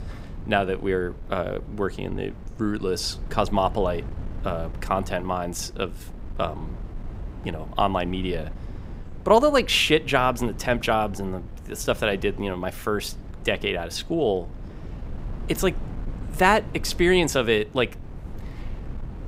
now that we're uh, working in the rootless cosmopolite uh, content minds of um, you know online media but all the like shit jobs and the temp jobs and the, the stuff that i did you know my first decade out of school it's like that experience of it like